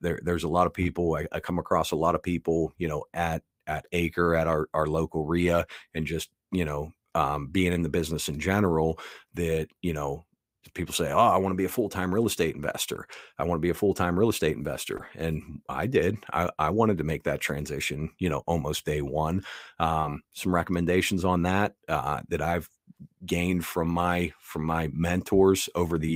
there's a lot of people I, I come across a lot of people you know at at Acre at our our local RIA and just you know um, being in the business in general that you know people say, oh I want to be a full-time real estate investor. I want to be a full-time real estate investor and I did. I, I wanted to make that transition you know almost day one. Um, some recommendations on that uh, that I've gained from my from my mentors over the